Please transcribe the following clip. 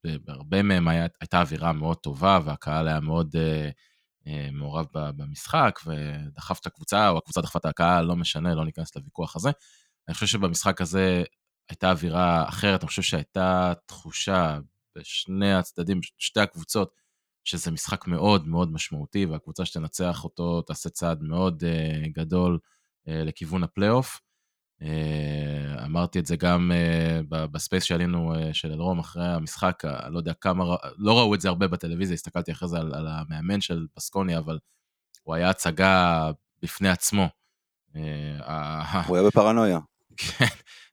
מהם היה, הייתה אווירה מאוד טובה, והקהל היה מאוד uh, uh, מעורב ב- במשחק, ודחף את הקבוצה, או הקבוצה דחפה את הקהל, לא משנה, לא ניכנס לוויכוח הזה. אני חושב שבמשחק הזה הייתה אווירה אחרת, אני חושב שהייתה תחושה, ושני הצדדים, שתי הקבוצות, שזה משחק מאוד מאוד משמעותי, והקבוצה שתנצח אותו תעשה צעד מאוד אה, גדול אה, לכיוון הפלייאוף. אה, אמרתי את זה גם אה, בספייס שעלינו, אה, של אלרום, אחרי המשחק, ה- לא יודע כמה, לא ראו את זה הרבה בטלוויזיה, הסתכלתי אחרי זה על, על המאמן של פסקוני, אבל הוא היה הצגה בפני עצמו. הוא אה, היה אה, בפרנויה. כן,